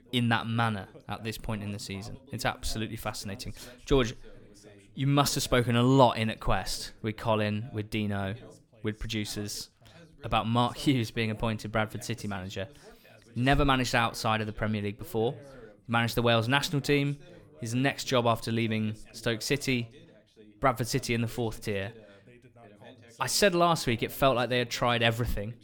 in that manner at this point in the season. It's absolutely fascinating. George, you must have spoken a lot in at quest with Colin, with Dino, with producers about Mark Hughes being appointed Bradford City manager. Never managed outside of the Premier League before. Managed the Wales national team. His next job after leaving Stoke City, Bradford City in the fourth tier. I said last week it felt like they had tried everything.